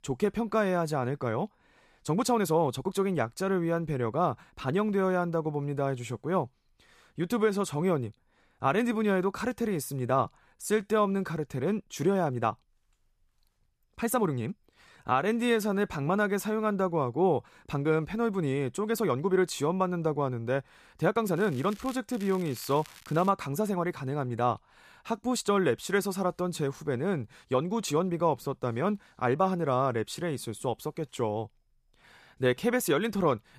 좋게 평가해야 하지 않을까요? 정부 차원에서 적극적인 약자를 위한 배려가 반영되어야 한다고 봅니다 해주셨고요. 유튜브에서 정의원님, R&D 분야에도 카르텔이 있습니다. 쓸데없는 카르텔은 줄여야 합니다. 8356님, R&D 예산을 방만하게 사용한다고 하고 방금 패널 분이 쪼개서 연구비를 지원받는다고 하는데 대학 강사는 이런 프로젝트 비용이 있어 그나마 강사 생활이 가능합니다. 학부 시절 랩실에서 살았던 제 후배는 연구 지원비가 없었다면 알바하느라 랩실에 있을 수 없었겠죠. 네, KBS 열린 토론.